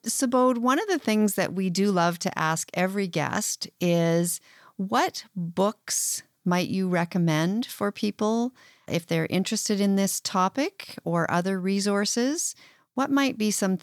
Sabod, one of the things that we do love to ask every guest is, what books might you recommend for people if they're interested in this topic or other resources? What might be some